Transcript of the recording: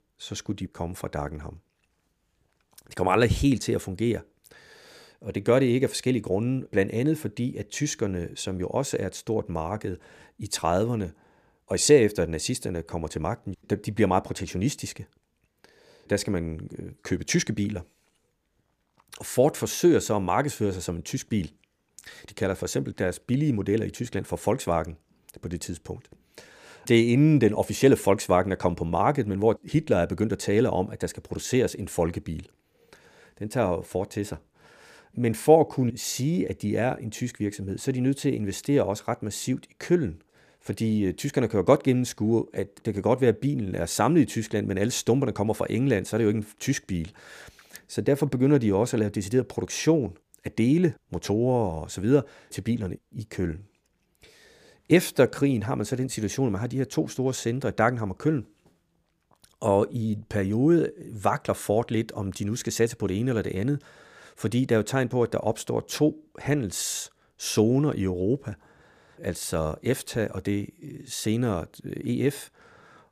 så skulle de komme fra Dagenham. Det kommer aldrig helt til at fungere. Og det gør det ikke af forskellige grunde. Blandt andet fordi, at tyskerne, som jo også er et stort marked, i 30'erne, og især efter, at nazisterne kommer til magten, de bliver meget protektionistiske. Der skal man købe tyske biler. Og Ford forsøger så at markedsføre sig som en tysk bil. De kalder for eksempel deres billige modeller i Tyskland for Volkswagen på det tidspunkt. Det er inden den officielle Volkswagen er kommet på markedet, men hvor Hitler er begyndt at tale om, at der skal produceres en folkebil. Den tager Ford til sig. Men for at kunne sige, at de er en tysk virksomhed, så er de nødt til at investere også ret massivt i køllen. Fordi tyskerne kan jo godt gennemskue, at det kan godt være, at bilen er samlet i Tyskland, men alle stumperne kommer fra England, så er det jo ikke en tysk bil. Så derfor begynder de også at lave decideret produktion af dele, motorer og så videre til bilerne i Køln. Efter krigen har man så den situation, at man har de her to store centre, Dagenham og Køln, og i en periode vakler Ford lidt, om de nu skal satse på det ene eller det andet. Fordi der er jo et tegn på, at der opstår to handelszoner i Europa, altså EFTA og det senere EF,